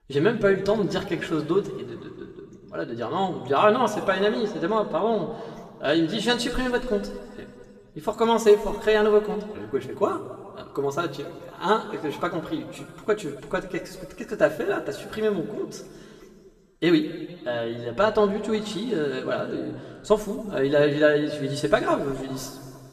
j'ai même pas eu le temps de dire quelque chose d'autre et de, de, de, de, de, voilà, de dire non, de dire ah non, c'est pas une amie, c'était moi, pardon. Euh, il me dit, je viens de supprimer votre compte. J'ai, il faut recommencer, il faut recréer un nouveau compte. Alors, du coup, je fais quoi euh, Comment ça tu... hein Je n'ai pas compris. Tu... Pourquoi tu... Pourquoi... Qu'est-ce que tu as fait là Tu as supprimé mon compte Eh oui. Euh, il n'a pas attendu Twitchy euh, voilà, il euh, s'en fout. Euh, il a, il a, je lui ai dit, c'est pas grave, je lui ai